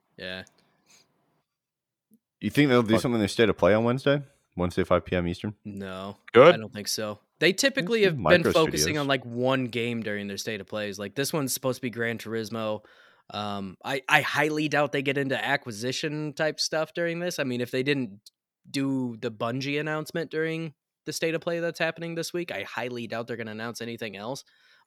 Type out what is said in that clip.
Yeah. You think they'll do Fuck. something? They stay to play on Wednesday. Wednesday, five p.m. Eastern. No. Good. I don't think so. They typically have Micro been focusing studios. on like one game during their state of plays. Like this one's supposed to be Gran Turismo. Um, I I highly doubt they get into acquisition type stuff during this. I mean, if they didn't do the Bungie announcement during the state of play that's happening this week, I highly doubt they're gonna announce anything else.